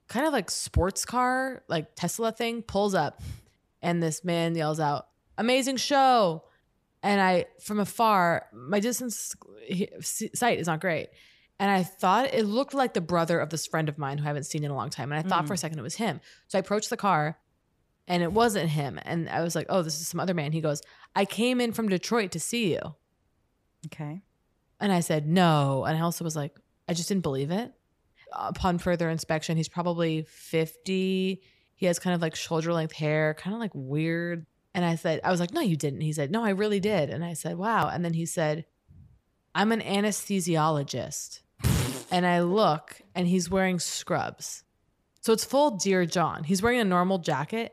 kind of like sports car, like Tesla thing pulls up, and this man yells out, amazing show. And I, from afar, my distance sight is not great. And I thought it looked like the brother of this friend of mine who I haven't seen in a long time. And I thought mm. for a second it was him. So I approached the car and it wasn't him. And I was like, oh, this is some other man. He goes, I came in from Detroit to see you. Okay. And I said, no. And I also was like, I just didn't believe it. Uh, upon further inspection, he's probably 50. He has kind of like shoulder length hair, kind of like weird. And I said, I was like, "No, you didn't." He said, "No, I really did." And I said, "Wow." And then he said, "I'm an anesthesiologist." and I look, and he's wearing scrubs, so it's full, dear John. He's wearing a normal jacket,